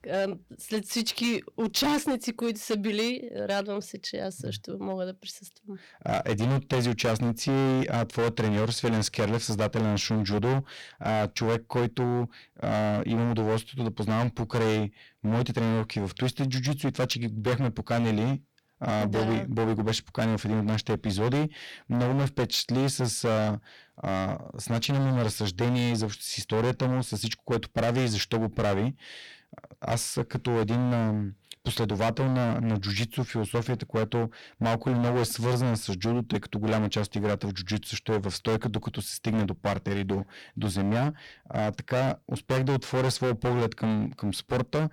след всички участници, които са били, радвам се, че аз също мога да присъствам. един от тези участници е твой треньор Свелен Скерлев, създателя на Шун Джудо. човек, който имам удоволствието да познавам покрай моите тренировки в Туиста Джуджицу и това, че ги бяхме поканили Боби, да. Боби го беше поканил в един от нашите епизоди. Много ме впечатли с, с начина му на разсъждение и с историята му, с всичко, което прави и защо го прави. Аз като един последовател на, на философията, която малко или много е свързана с джудо, тъй като голяма част от играта в джуджицу също е в стойка, докато се стигне до партери, до, до земя. А, така успях да отворя своя поглед към, към спорта